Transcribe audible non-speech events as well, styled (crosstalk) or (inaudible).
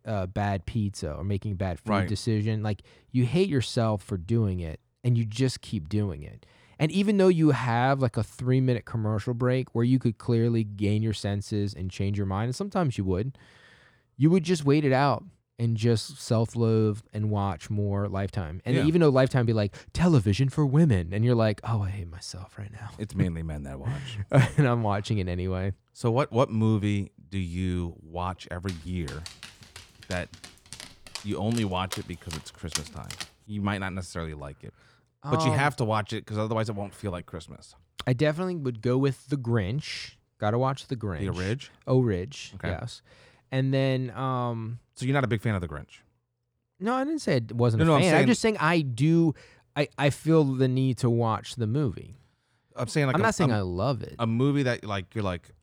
a bad pizza or making a bad food right. decision. Like you hate yourself for doing it. And you just keep doing it. And even though you have like a three minute commercial break where you could clearly gain your senses and change your mind, and sometimes you would, you would just wait it out and just self love and watch more Lifetime. And yeah. even though Lifetime be like television for women, and you're like, oh, I hate myself right now. It's mainly men that watch. (laughs) and I'm watching it anyway. So, what, what movie do you watch every year that you only watch it because it's Christmas time? you might not necessarily like it but um, you have to watch it cuz otherwise it won't feel like christmas i definitely would go with the grinch got to watch the grinch the ridge O'Ridge, ridge okay. yes and then um, so you're not a big fan of the grinch no i didn't say it wasn't no, a no, fan I'm, saying, I'm just saying i do i i feel the need to watch the movie i'm saying like i'm a, not saying a, i love it a movie that like you're like